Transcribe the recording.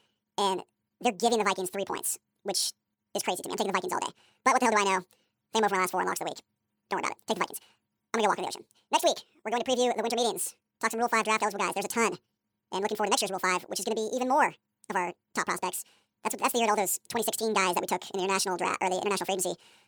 and they're giving the Vikings three points which is crazy to me i'm taking the vikings all day but what the hell do i know i think i'm over my last four unlocks of the week don't worry about it take the vikings i'm going to go walk into the ocean next week we're going to preview the winter meetings talk some rule 5 draft eligible guys there's a ton and looking forward to next year's rule 5 which is going to be even more of our top prospects that's what that's the year at all those 2016 guys that we took in the international draft or the international free agency